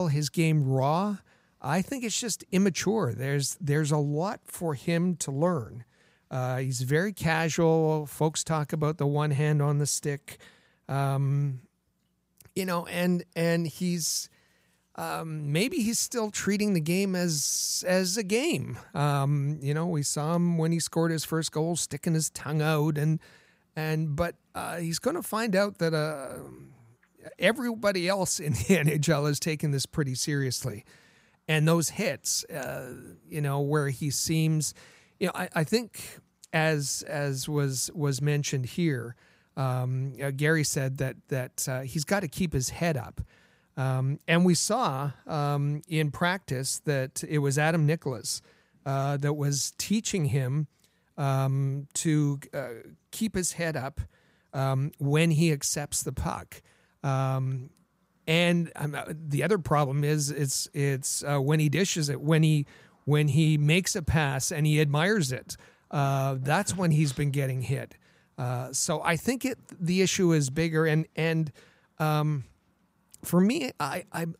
his game raw. I think it's just immature. There's there's a lot for him to learn. Uh, he's very casual. Folks talk about the one hand on the stick, um, you know. And and he's um, maybe he's still treating the game as as a game. Um, you know, we saw him when he scored his first goal, sticking his tongue out. And and but uh, he's going to find out that uh, Everybody else in the NHL has taken this pretty seriously. And those hits, uh, you know, where he seems, you know, I, I think as as was was mentioned here, um, uh, Gary said that that uh, he's got to keep his head up. Um, and we saw um, in practice that it was Adam Nicholas uh, that was teaching him um, to uh, keep his head up um, when he accepts the puck. Um, and um, the other problem is it's it's uh, when he dishes it when he when he makes a pass and he admires it, uh, that's when he's been getting hit. Uh, so I think it the issue is bigger. And and um, for me, I I